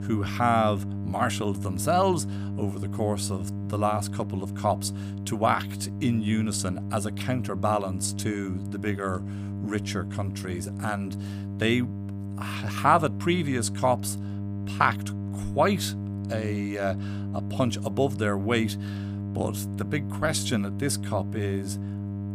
who have marshaled themselves over the course of the last couple of cops to act in unison as a counterbalance to the bigger, richer countries, and they have at previous cops packed quite a uh, a punch above their weight. But the big question at this cop is